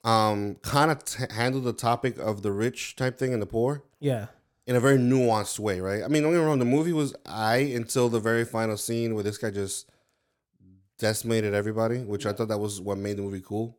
um, kind of t- handled the topic of the rich type thing and the poor, yeah, in a very nuanced way, right? I mean, don't get me wrong, the movie was I until the very final scene where this guy just decimated everybody, which I thought that was what made the movie cool,